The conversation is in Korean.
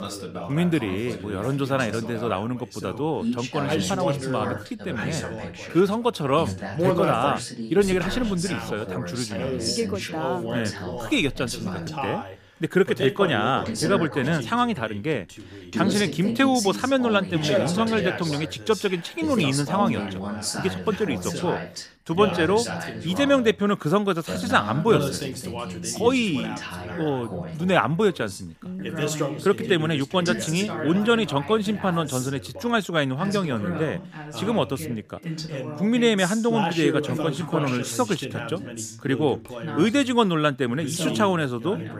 국민들이 뭐 여론조사나 이런 데서 나오는 것보다도 정권을 심판하고 싶은 마음이 크기 때문에 그 선거처럼 될 거다 이런 얘기를 하시는 분들이 있어요 당 주류 중에 이길 것이다. 네, 크게 이겼지 않습니까 음. 그때? 근데 그렇게 될 거냐 제가 볼 때는 상황이 다른 게 당시에 김태우 후보 사면 논란 때문에 윤석열 대통령의 직접적인 책임론이 있는 상황이었죠. 그게 첫 번째로 있었고 두 번째로 이재명 대표는 그 선거에서 사실상 안 보였어요. 거의 어, 눈에 안 보였지 않습니까 음. 그렇기 때문에 유권자층이 온전히 정권심판론 전선에 집중할 수가 있는 환경이었는데 지금 어떻습니까 국민의힘의 한동훈 비대위가 정권심판론을 시석을 시켰죠 그리고 의대 증원 논란 때문에 이슈 차원에서도